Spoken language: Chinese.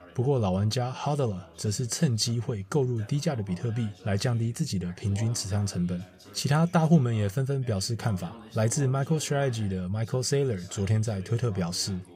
不过老玩家 Hodler 则是趁机会购入低价的比特币来降低自己的平均持仓成本。其他大户们也纷纷表示看法。来自 Michael Strategy 的 Michael Saylor 昨天在推特表示